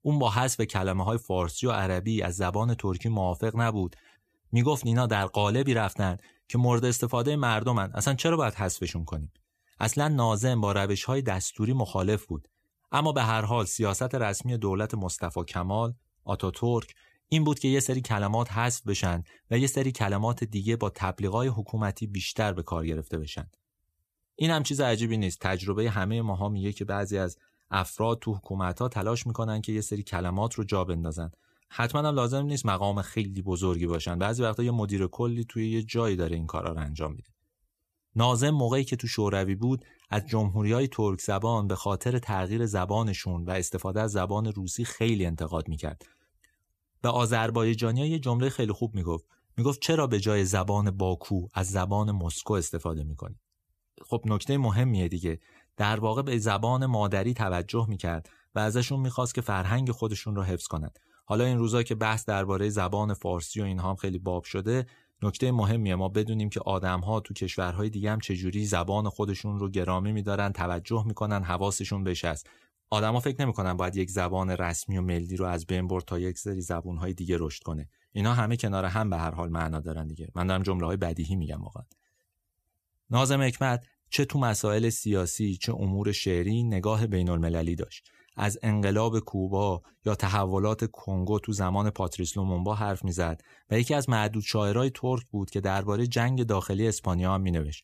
اون با حذف کلمه های فارسی و عربی از زبان ترکی موافق نبود میگفت اینا در قالبی رفتن که مورد استفاده مردمن اصلا چرا باید حذفشون کنیم اصلا نازم با روش های دستوری مخالف بود اما به هر حال سیاست رسمی دولت مصطفی کمال آتا ترک این بود که یه سری کلمات حذف بشن و یه سری کلمات دیگه با تبلیغات حکومتی بیشتر به کار گرفته بشن این هم چیز عجیبی نیست تجربه همه ماها میگه که بعضی از افراد تو حکومت ها تلاش میکنن که یه سری کلمات رو جا بندازن حتما هم لازم نیست مقام خیلی بزرگی باشن بعضی وقتا یه مدیر کلی توی یه جایی داره این کارا رو انجام میده نازم موقعی که تو شوروی بود از جمهوری های ترک زبان به خاطر تغییر زبانشون و استفاده از زبان روسی خیلی انتقاد میکرد به آذربایجانی یه جمله خیلی خوب میگفت میگفت چرا به جای زبان باکو از زبان مسکو استفاده میکنی خب نکته مهمیه دیگه در واقع به زبان مادری توجه میکرد و ازشون میخواست که فرهنگ خودشون رو حفظ کنند. حالا این روزا که بحث درباره زبان فارسی و اینها خیلی باب شده، نکته مهمیه ما بدونیم که آدم ها تو کشورهای دیگه هم چجوری زبان خودشون رو گرامی میدارن، توجه میکنن، حواسشون بشه است. آدم‌ها فکر نمیکنن باید یک زبان رسمی و ملی رو از بین تا یک سری زبان‌های دیگه رشد کنه. اینا همه کنار هم به هر حال معنا دارن دیگه. من دارم جمله‌های بدیهی میگم واقعا. نازم حکمت چه تو مسائل سیاسی چه امور شعری نگاه بین المللی داشت از انقلاب کوبا یا تحولات کنگو تو زمان پاتریس لومونبا حرف میزد و یکی از معدود شاعرای ترک بود که درباره جنگ داخلی اسپانیا هم می نوشت